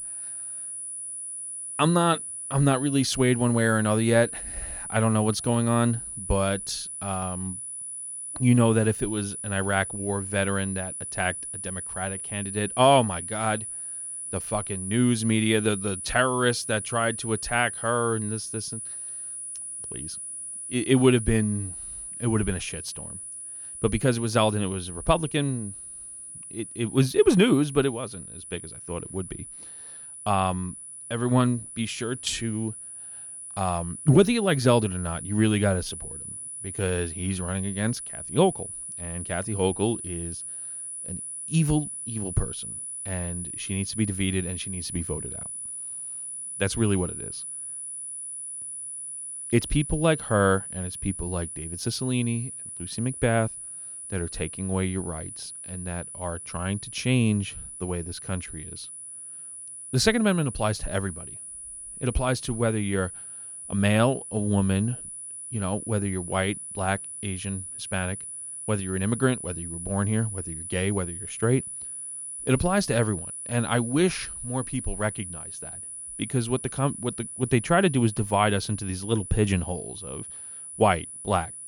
I'm not, I'm not really swayed one way or another yet. I don't know what's going on, but um, you know that if it was an Iraq War veteran that attacked a Democratic candidate, oh my God, the fucking news media, the the terrorists that tried to attack her and this this and please, it, it would have been, it would have been a shitstorm. But because it was Zelda and it was a Republican, it, it was it was news, but it wasn't as big as I thought it would be. Um, everyone, be sure to, um, whether you like Zelda or not, you really got to support him because he's running against Kathy Hochul. And Kathy Hochul is an evil, evil person. And she needs to be defeated and she needs to be voted out. That's really what it is. It's people like her and it's people like David Cicilline and Lucy McBath that are taking away your rights and that are trying to change the way this country is. The Second Amendment applies to everybody. It applies to whether you're a male, a woman, you know, whether you're white, black, Asian, Hispanic, whether you're an immigrant, whether you were born here, whether you're gay, whether you're straight. It applies to everyone, and I wish more people recognize that because what the com- what, the, what they try to do is divide us into these little pigeonholes of white, black,